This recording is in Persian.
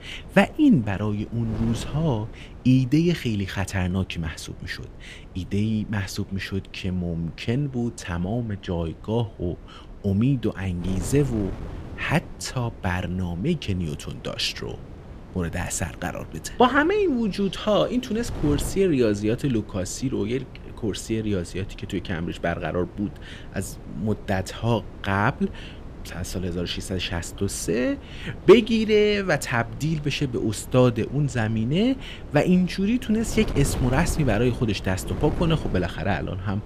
و این برای اون روزها ایده خیلی خطرناکی محسوب میشد ایدهی محسوب میشد که ممکن بود تمام جایگاه و امید و انگیزه و حتی برنامه که نیوتون داشت رو مورد اثر قرار بده با همه این وجودها این تونست کرسی ریاضیات لوکاسی رو یه کرسی ریاضیاتی که توی کمبریج برقرار بود از مدتها قبل سال 1663 بگیره و تبدیل بشه به استاد اون زمینه و اینجوری تونست یک اسم و رسمی برای خودش دست و پا کنه خب بالاخره الان هم